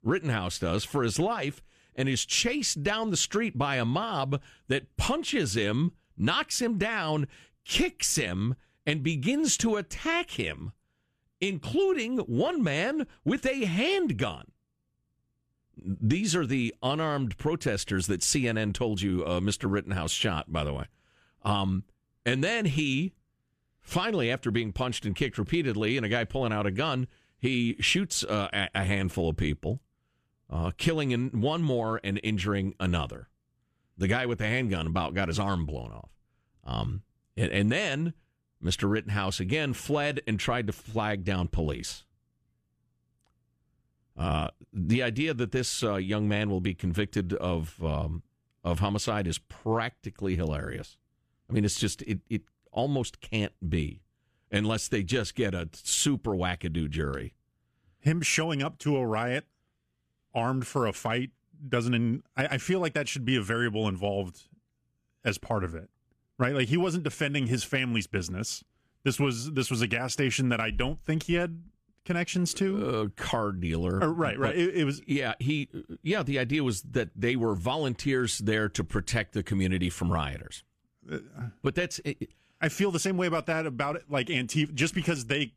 Rittenhouse does for his life, and is chased down the street by a mob that punches him, knocks him down, kicks him, and begins to attack him, including one man with a handgun. These are the unarmed protesters that CNN told you uh, Mr. Rittenhouse shot, by the way. Um, and then he finally, after being punched and kicked repeatedly and a guy pulling out a gun, he shoots uh, a handful of people, uh, killing one more and injuring another. The guy with the handgun about got his arm blown off. Um, and, and then Mr. Rittenhouse again fled and tried to flag down police. Uh, the idea that this uh, young man will be convicted of um, of homicide is practically hilarious. I mean, it's just it, it almost can't be, unless they just get a super wackadoo jury. Him showing up to a riot, armed for a fight, doesn't. In, I, I feel like that should be a variable involved as part of it, right? Like he wasn't defending his family's business. This was this was a gas station that I don't think he had connections to a uh, car dealer oh, right right it, it was but yeah he yeah the idea was that they were volunteers there to protect the community from rioters but that's it, i feel the same way about that about it like anti just because they